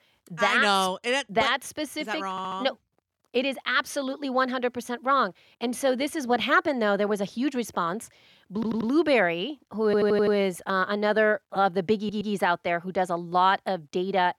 that, I know it, that specific is that wrong? no, it is absolutely one hundred percent wrong. And so this is what happened though. There was a huge response. Blueberry, who is uh, another of the biggies out there, who does a lot of data